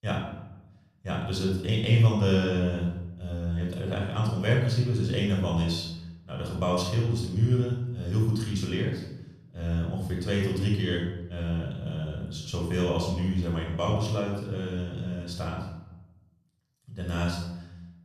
Ja, ja dus het, een, een van de, uh, je hebt eigenlijk een aantal ontwerpprincipes. Dus een daarvan is nou, de gebouwschil dus de muren, uh, heel goed geïsoleerd. Uh, ongeveer twee tot drie keer uh, uh, zoveel als nu zeg maar, in de bouwbesluit uh, uh, staat. Daarnaast